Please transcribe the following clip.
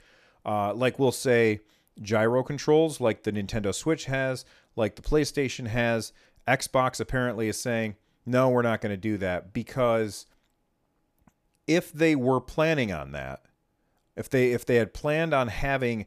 uh, like we'll say, gyro controls, like the Nintendo Switch has, like the PlayStation has, Xbox apparently is saying no, we're not going to do that. Because if they were planning on that, if they if they had planned on having